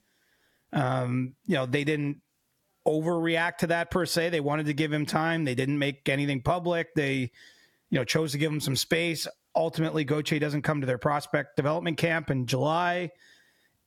you know, they didn't overreact to that per se. They wanted to give him time. They didn't make anything public. They, you know, chose to give him some space. Ultimately, Goche doesn't come to their prospect development camp in July,